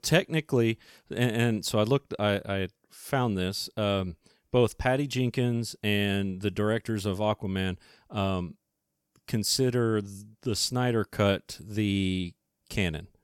technically, and, and so I looked, I, I found this, um, both Patty Jenkins and the directors of Aquaman um, consider the Snyder cut the canon, yeah.